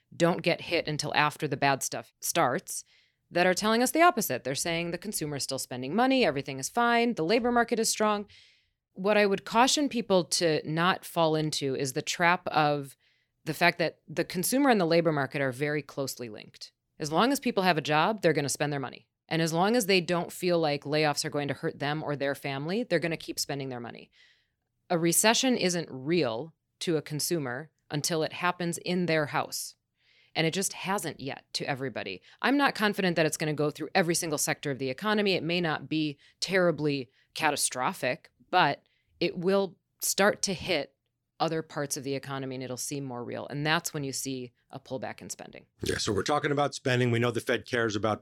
don't get hit until after the bad stuff starts that are telling us the opposite. They're saying the consumer is still spending money, everything is fine, the labor market is strong. What I would caution people to not fall into is the trap of the fact that the consumer and the labor market are very closely linked. As long as people have a job, they're going to spend their money. And as long as they don't feel like layoffs are going to hurt them or their family, they're going to keep spending their money. A recession isn't real to a consumer until it happens in their house. And it just hasn't yet to everybody. I'm not confident that it's going to go through every single sector of the economy. It may not be terribly catastrophic, but it will start to hit. Other parts of the economy, and it'll seem more real. And that's when you see a pullback in spending. Yeah, so we're talking about spending. We know the Fed cares about